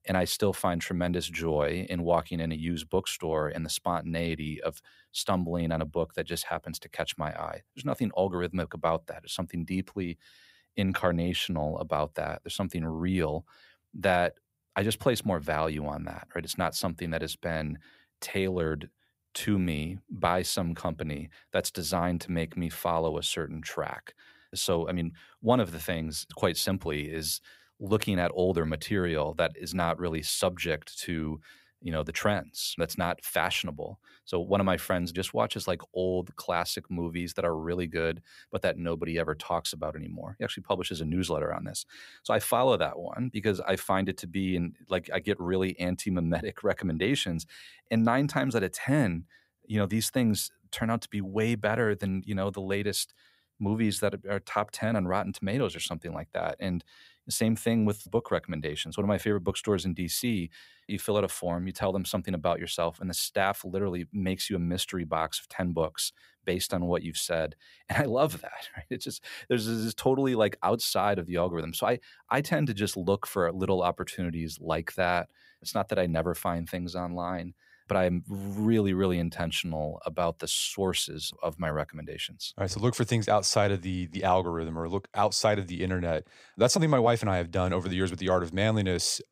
and i still find tremendous joy in walking in a used bookstore and the spontaneity of stumbling on a book that just happens to catch my eye there's nothing algorithmic about that there's something deeply incarnational about that there's something real that i just place more value on that right it's not something that has been tailored to me by some company that's designed to make me follow a certain track. So, I mean, one of the things, quite simply, is looking at older material that is not really subject to you know the trends that's not fashionable so one of my friends just watches like old classic movies that are really good but that nobody ever talks about anymore he actually publishes a newsletter on this so i follow that one because i find it to be and like i get really anti-mimetic recommendations and 9 times out of 10 you know these things turn out to be way better than you know the latest movies that are top 10 on Rotten Tomatoes or something like that. And the same thing with book recommendations. One of my favorite bookstores in DC, you fill out a form, you tell them something about yourself and the staff literally makes you a mystery box of 10 books based on what you've said. And I love that, right? It's just, there's this is totally like outside of the algorithm. So I, I tend to just look for little opportunities like that. It's not that I never find things online. But I'm really, really intentional about the sources of my recommendations. All right, so look for things outside of the, the algorithm, or look outside of the internet. That's something my wife and I have done over the years with the art of manliness.